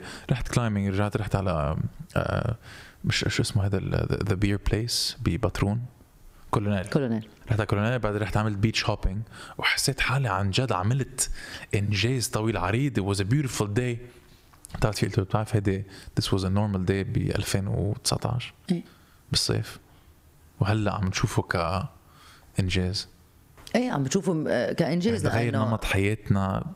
رحت كلايمينغ رجعت رحت على مش شو اسمه هذا ذا بير بليس بباترون كولونيل كولونيل رحت على كولونيل بعد رحت عملت بيتش شوبينج وحسيت حالي عن جد عملت انجاز طويل عريض it was a beautiful day طلعت قلت له بتعرف هيدي this was a normal day ب 2019 إيه؟ بالصيف وهلا إيه عم نشوفه كإنجاز انجاز اي عم نشوفه كانجاز لانه تغير نمط حياتنا